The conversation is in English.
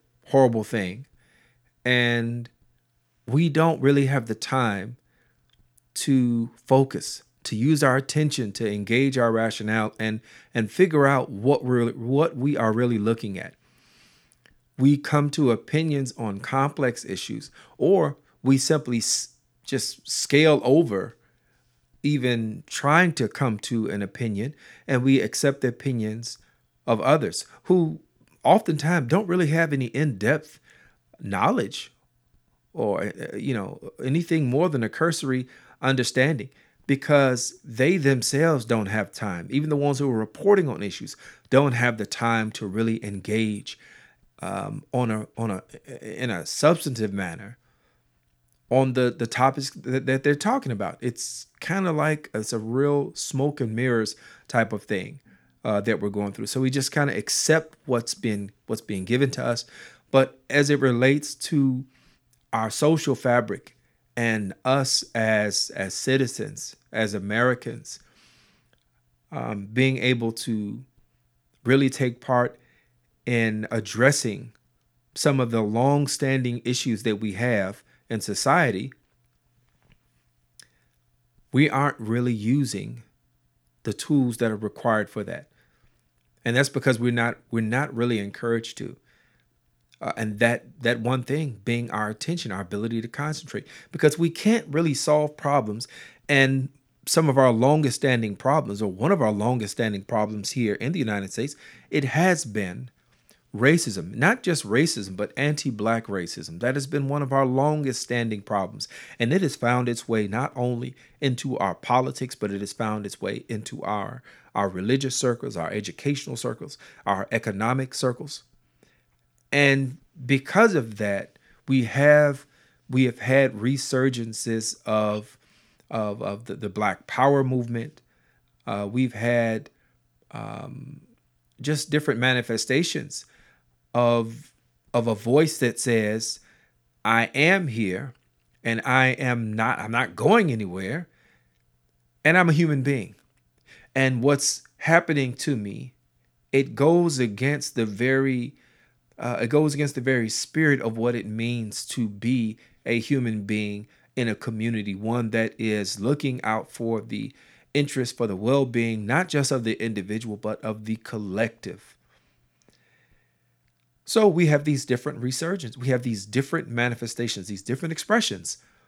horrible thing, and we don't really have the time to focus, to use our attention to engage our rationale and, and figure out what, we're, what we are really looking at. we come to opinions on complex issues, or we simply s- just scale over, even trying to come to an opinion, and we accept the opinions of others who oftentimes don't really have any in-depth knowledge or, you know, anything more than a cursory, understanding because they themselves don't have time even the ones who are reporting on issues don't have the time to really engage um, on a on a in a substantive manner on the the topics that, that they're talking about it's kind of like it's a real smoke and mirrors type of thing uh, that we're going through so we just kind of accept what's been what's being given to us but as it relates to our social fabric, and us as, as citizens, as Americans, um, being able to really take part in addressing some of the long standing issues that we have in society, we aren't really using the tools that are required for that. And that's because we're not, we're not really encouraged to. Uh, and that that one thing being our attention, our ability to concentrate. Because we can't really solve problems. And some of our longest standing problems, or one of our longest standing problems here in the United States, it has been racism. Not just racism, but anti-black racism. That has been one of our longest standing problems. And it has found its way not only into our politics, but it has found its way into our, our religious circles, our educational circles, our economic circles. And because of that, we have we have had resurgences of, of, of the, the Black Power movement. Uh, we've had um, just different manifestations of, of a voice that says, "I am here, and I am not I'm not going anywhere, and I'm a human being. And what's happening to me, it goes against the very, uh, it goes against the very spirit of what it means to be a human being in a community, one that is looking out for the interest, for the well being, not just of the individual, but of the collective. So we have these different resurgence, we have these different manifestations, these different expressions